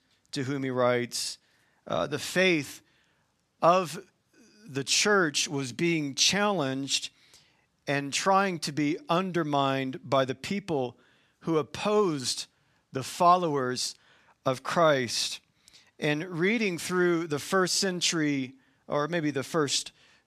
to whom he writes uh, the faith Of the church was being challenged and trying to be undermined by the people who opposed the followers of Christ. And reading through the first century, or maybe the first